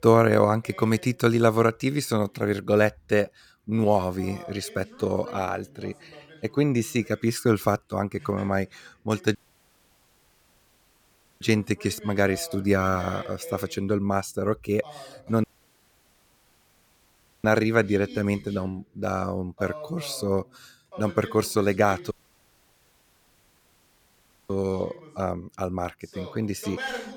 o anche come titoli lavorativi sono tra virgolette nuovi rispetto a altri e quindi sì, capisco il fatto anche come mai molta gente che magari studia, sta facendo il master o okay, che non arriva direttamente da un, da un percorso da un percorso legato um, al marketing, quindi sì,